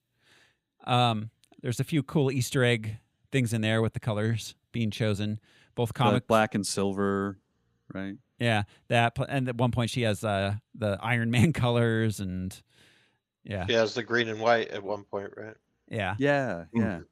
Um there's a few cool Easter egg things in there with the colors being chosen. Both comic the black and silver, right? Yeah, that and at one point she has uh the Iron Man colors and yeah. She has the green and white at one point, right? Yeah. Yeah,